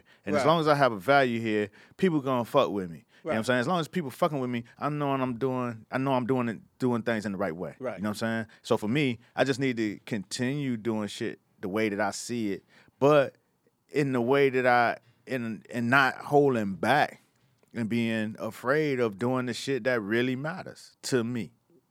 and right. as long as I have a value here, people gonna fuck with me. Right. You know what I'm saying, as long as people fucking with me, I know what I'm doing. I know I'm doing it, doing things in the right way. Right. You know what I'm saying. So for me, I just need to continue doing shit the way that I see it, but in the way that I, in and not holding back and being afraid of doing the shit that really matters to me.